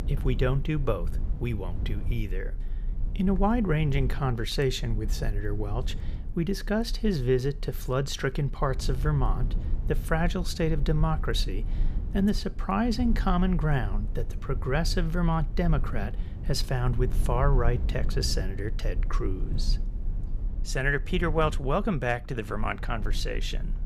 If we don't do both, we won't do either. In a wide ranging conversation with Senator Welch, we discussed his visit to flood stricken parts of Vermont, the fragile state of democracy. And the surprising common ground that the progressive Vermont Democrat has found with far right Texas Senator Ted Cruz. Senator Peter Welch, welcome back to the Vermont Conversation.